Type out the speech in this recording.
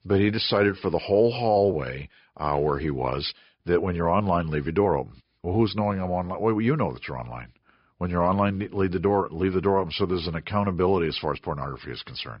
but he decided for the whole hallway, uh, where he was, that when you're online, leave your door open. Well, who's knowing I'm online? Well, you know that you're online when you 're online, leave the door, leave the door open so there 's an accountability as far as pornography is